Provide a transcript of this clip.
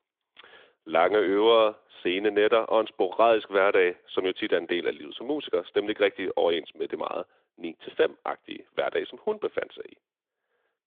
Lange øver, sene nætter og en sporadisk hverdag, som jo tit er en del af livet som musiker, stemte ikke rigtig overens med det meget 9-5-agtige hverdag, som hun befandt sig i.